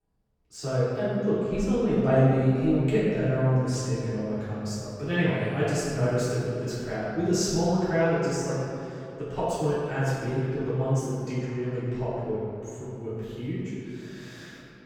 So and look, he's only a baby. He'll get better on the stick and all that kind of stuff. But anyway, I just noticed it with this crowd. With a smaller crowd, it just like the pops weren't as big, but the ones that did really pop were were huge.